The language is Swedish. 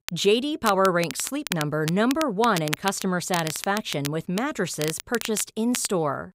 JD Power ranks Sleep Number number one in customer satisfaction with mattresses purchased in store.